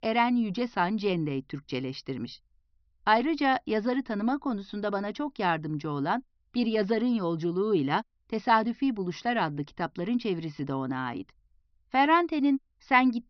Eren Yücesan Cende'yi Türkçeleştirmiş. Ayrıca yazarı tanıma konusunda bana çok yardımcı olan Bir Yazarın Yolculuğuyla Tesadüfi Buluşlar adlı kitapların çevirisi de ona ait. Ferrante'nin Sen